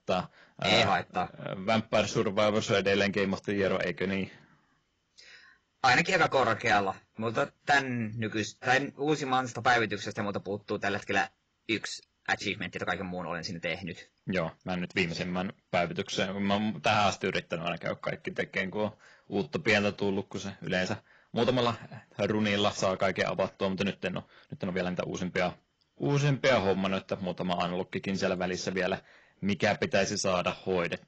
Ei haittaa. Ää, Vampire Survivors on edelleen Game eikö niin? Ainakin aika korkealla, mutta tämän, nykyis- uusimman päivityksestä muuta puuttuu tällä hetkellä yksi achievement, jota kaiken muun olen sinne tehnyt. Joo, mä en nyt viimeisimmän päivityksen, mä tähän asti yrittänyt aina kaikki tekemään, kun on uutta pientä tullut, kun se yleensä muutamalla runilla saa kaiken avattua, mutta nyt en ole, nyt en ole vielä niitä uusimpia uusimpia homma että muutama analogikin siellä välissä vielä, mikä pitäisi saada